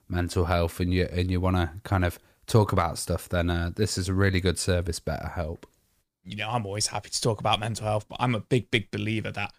mental health and you and you want to kind of talk about stuff then uh, this is a really good service better help you know i'm always happy to talk about mental health but i'm a big big believer that